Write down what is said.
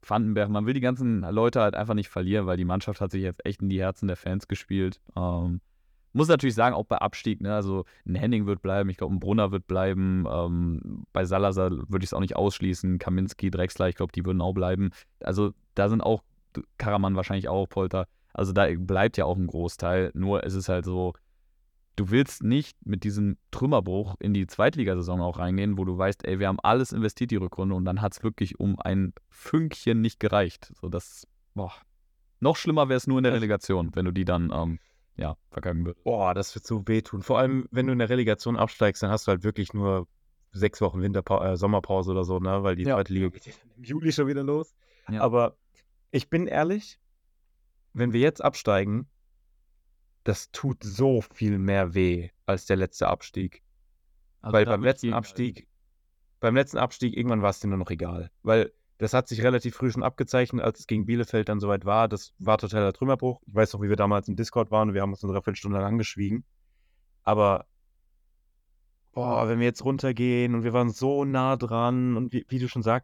Pfandenberg man will die ganzen Leute halt einfach nicht verlieren weil die Mannschaft hat sich jetzt echt in die Herzen der Fans gespielt ähm, muss natürlich sagen auch bei Abstieg ne also ein Henning wird bleiben ich glaube ein Brunner wird bleiben ähm, bei Salazar würde ich es auch nicht ausschließen Kaminski Drexler, ich glaube die würden auch bleiben also da sind auch Karaman wahrscheinlich auch polter also da bleibt ja auch ein Großteil. Nur es ist halt so, du willst nicht mit diesem Trümmerbruch in die Zweitligasaison auch reingehen, wo du weißt, ey, wir haben alles investiert die Rückrunde und dann hat es wirklich um ein Fünkchen nicht gereicht. So das boah. noch schlimmer wäre es nur in der Relegation, wenn du die dann ähm, ja vergangen würdest. Boah, das wird so wehtun. Vor allem wenn du in der Relegation absteigst, dann hast du halt wirklich nur sechs Wochen Winterpa- äh, Sommerpause oder so, ne? Weil die ja. Zweitliga im Juli schon wieder los. Ja. Aber ich bin ehrlich. Wenn wir jetzt absteigen, das tut so viel mehr weh als der letzte Abstieg. Also Weil beim letzten Abstieg, also... beim letzten Abstieg irgendwann war es dir nur noch egal. Weil das hat sich relativ früh schon abgezeichnet, als es gegen Bielefeld dann soweit war. Das war totaler Trümmerbruch. Ich weiß noch, wie wir damals im Discord waren und wir haben uns eine Stunden lang geschwiegen. Aber boah, wenn wir jetzt runtergehen und wir waren so nah dran und wie, wie du schon